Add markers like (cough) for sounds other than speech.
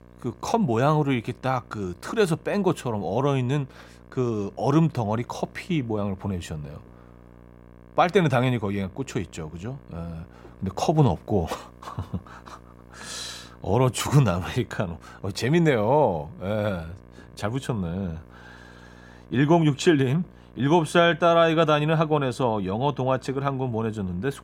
그컵 모양으로 이렇게 딱그 틀에서 뺀 것처럼 얼어있는 그 얼음 덩어리 커피 모양을 보내주셨네요. 빨대는 당연히 거기에 꽂혀 있죠 그죠? 예. 근데 컵은 없고 (laughs) 얼어 죽은 아메리카노 재밌네요 예. 잘 붙였네. 107님 6 7살 딸아이가 다니는 학원에서 영어 동화책을 한권 보내줬는데